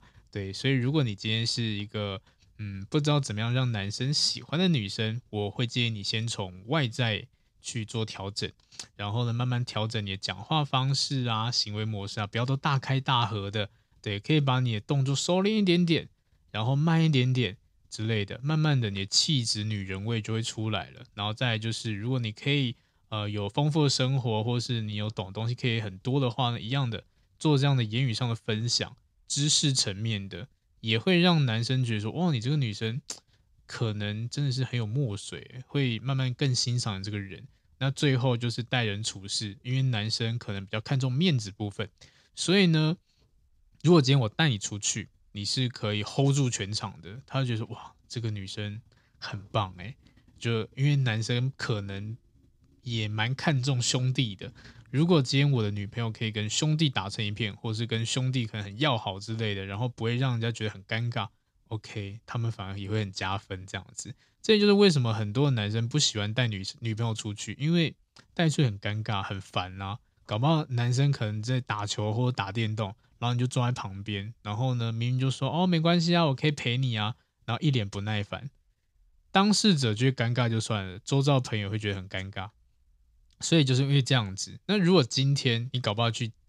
。对，所以如果你今天是一个。嗯，不知道怎么样让男生喜欢的女生，我会建议你先从外在去做调整，然后呢，慢慢调整你的讲话方式啊，行为模式啊，不要都大开大合的，对，可以把你的动作收敛一点点，然后慢一点点之类的，慢慢的你的气质、女人味就会出来了。然后再来就是，如果你可以呃有丰富的生活，或是你有懂的东西可以很多的话，呢，一样的做这样的言语上的分享，知识层面的。也会让男生觉得说，哇，你这个女生可能真的是很有墨水，会慢慢更欣赏你这个人。那最后就是待人处事，因为男生可能比较看重面子部分，所以呢，如果今天我带你出去，你是可以 hold 住全场的。他就觉得说哇，这个女生很棒诶，就因为男生可能也蛮看重兄弟的。如果今天我的女朋友可以跟兄弟打成一片，或是跟兄弟可能很要好之类的，然后不会让人家觉得很尴尬，OK，他们反而也会很加分这样子。这就是为什么很多男生不喜欢带女女朋友出去，因为带出去很尴尬、很烦啊。搞不好男生可能在打球或者打电动，然后你就坐在旁边，然后呢，明明就说哦没关系啊，我可以陪你啊，然后一脸不耐烦，当事者觉得尴尬就算了，周遭的朋友会觉得很尴尬。所以就是因为这样子。那如果今天你搞不好去